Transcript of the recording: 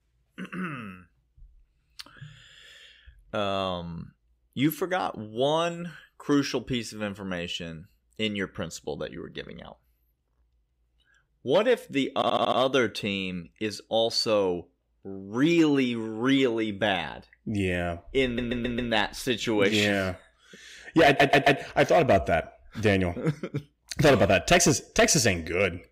um, you forgot one crucial piece of information in your principal that you were giving out. What if the other team is also really really bad yeah in that situation yeah yeah i, I thought about that daniel I thought about that texas texas ain't good